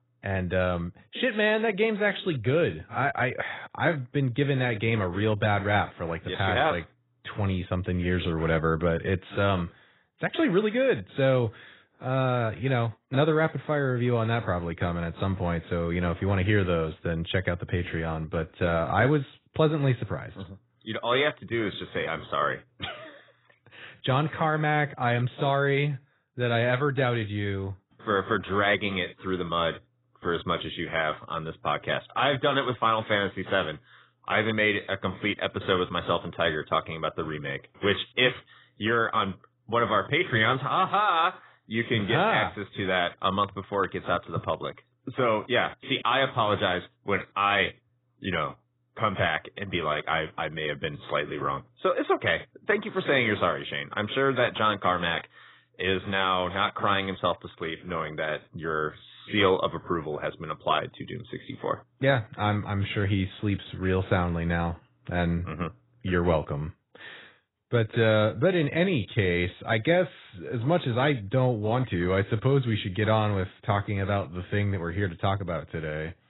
And um, shit, man, that game's actually good. I, I I've been giving that game a real bad rap for like the yes, past like twenty something years or whatever, but it's um it's actually really good. So, uh, you know, another rapid fire review on that probably coming at some point. So you know, if you want to hear those, then check out the Patreon. But uh, I was pleasantly surprised. Mm-hmm. You know, all you have to do is just say I'm sorry, John Carmack. I am sorry that I ever doubted you for for dragging it through the mud. For as much as you have on this podcast, I've done it with Final Fantasy VII. I even made a complete episode with myself and Tiger talking about the remake. Which, if you're on one of our Patreons, haha, you can uh-huh. get access to that a month before it gets out to the public. So, yeah. See, I apologize when I, you know, come back and be like, I I may have been slightly wrong. So it's okay. Thank you for saying you're sorry, Shane. I'm sure that John Carmack is now not crying himself to sleep, knowing that your seal of approval has been applied to Doom 64. Yeah, I'm I'm sure he sleeps real soundly now and mm-hmm. you're welcome. But uh, but in any case, I guess as much as I don't want to, I suppose we should get on with talking about the thing that we're here to talk about today.